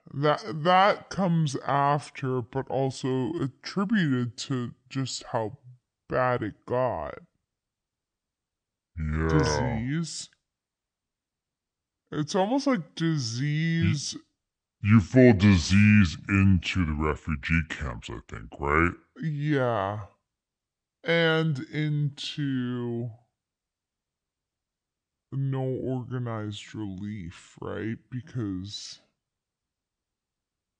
that that comes after but also attributed to just how bad it got yeah disease it's almost like disease you, you fall disease into the refugee camps i think right yeah and into no organized relief, right?